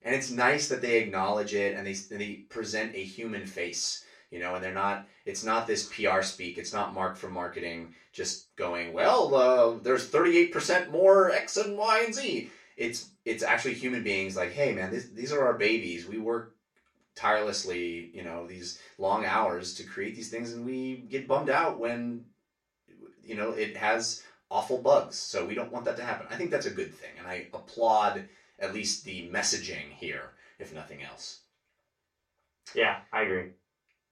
and it's nice that they acknowledge it and they, and they present a human face you know and they're not it's not this PR speak it's not mark from marketing just going well uh, there's 38% more x and y and z it's it's actually human beings. Like, hey man, this, these are our babies. We work tirelessly, you know, these long hours to create these things, and we get bummed out when, you know, it has awful bugs. So we don't want that to happen. I think that's a good thing, and I applaud at least the messaging here, if nothing else. Yeah, I agree.